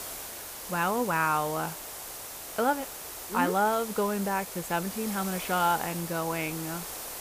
wow wow i love it mm-hmm. i love going back to 17 howmanshaw and going